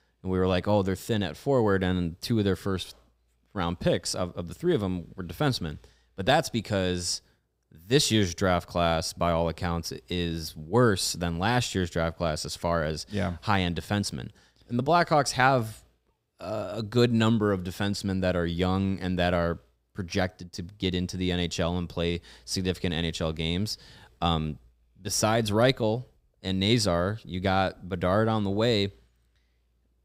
we were like, oh, they're thin at forward, and two of their first. Round picks of, of the three of them were defensemen. But that's because this year's draft class, by all accounts, is worse than last year's draft class as far as yeah. high end defensemen. And the Blackhawks have a good number of defensemen that are young and that are projected to get into the NHL and play significant NHL games. Um, besides Reichel and Nazar, you got Bedard on the way.